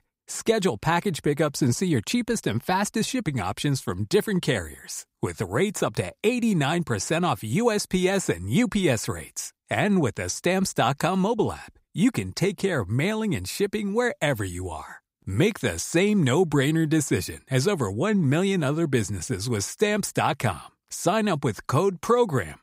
Schedule package pickups and see your cheapest and fastest shipping options from different carriers. With rates up to 89% off USPS and UPS rates. And with the Stamps.com mobile app, you can take care of mailing and shipping wherever you are. Make the same no brainer decision as over 1 million other businesses with Stamps.com. Sign up with Code PROGRAM